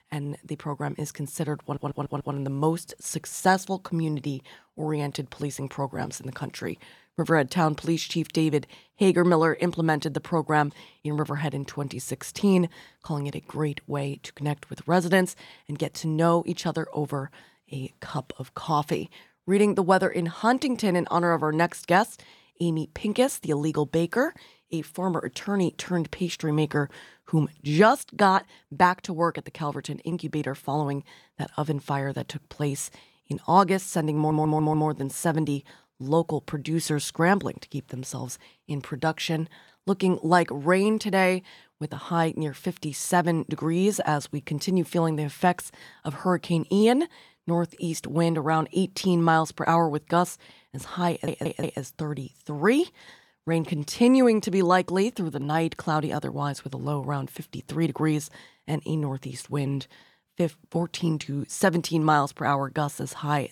and the program is considered one of the most successful community oriented policing programs in the country. Riverhead Town Police Chief David Hager Miller implemented the program in Riverhead in 2016, calling it a great way to connect with residents and get to know each other over a cup of coffee. Reading the weather in Huntington in honor of our next guest, Amy Pincus, the illegal baker, a former attorney turned pastry maker. Whom just got back to work at the Calverton incubator following that oven fire that took place in August, sending more than 70 local producers scrambling to keep themselves in production. Looking like rain today with a high near 57 degrees as we continue feeling the effects of Hurricane Ian. Northeast wind around 18 miles per hour with gusts as high as 33. Rain continuing to be likely through the night. Cloudy otherwise, with a low around 53 degrees and a northeast wind, 15, 14 to 17 miles per hour, gusts as high